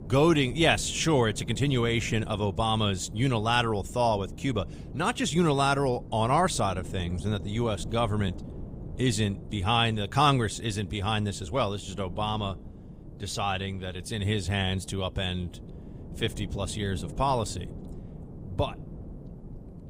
goading. Yes, sure, it's a continuation of Obama's unilateral thaw with Cuba, not just unilateral on our side of things, and that the U.S. government isn't behind the uh, congress isn't behind this as well this is just obama deciding that it's in his hands to upend 50 plus years of policy but